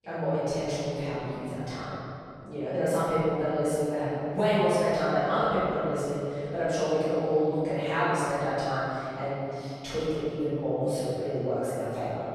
are more intentional with how we use our time. You know, there are some people that are listening that have way more spare time than other people that are listening, but I'm sure we can all look at how we spend our time and tweak it even more so it really works in our favor.